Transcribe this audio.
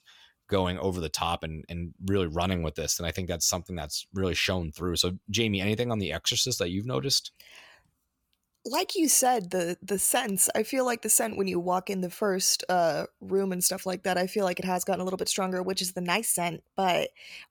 going over the top and and really running with this. And I think that's something that's really shown through. So Jamie, anything on The Exorcist that you've noticed? Like you said, the the scents. I feel like the scent when you walk in the first uh, room and stuff like that, I feel like it has gotten a little bit stronger, which is the nice scent. But